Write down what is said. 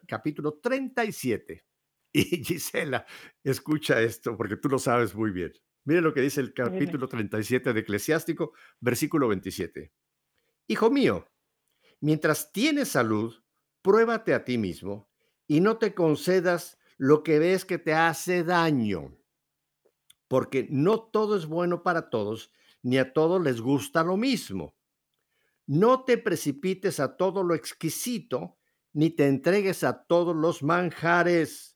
capítulo 37. Y Gisela, escucha esto porque tú lo sabes muy bien. Mire lo que dice el capítulo 37 de Eclesiástico, versículo 27. Hijo mío, mientras tienes salud, pruébate a ti mismo y no te concedas lo que ves que te hace daño, porque no todo es bueno para todos, ni a todos les gusta lo mismo. No te precipites a todo lo exquisito, ni te entregues a todos los manjares